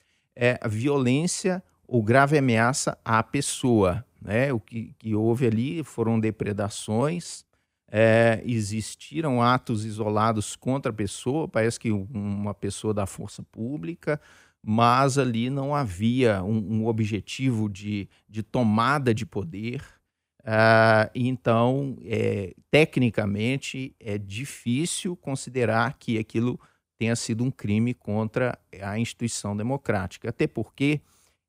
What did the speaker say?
é a violência ou grave ameaça à pessoa. Né? O que, que houve ali foram depredações, é, existiram atos isolados contra a pessoa, parece que uma pessoa da força pública, mas ali não havia um, um objetivo de, de tomada de poder, ah, então é, tecnicamente é difícil considerar que aquilo tenha sido um crime contra a instituição democrática. Até porque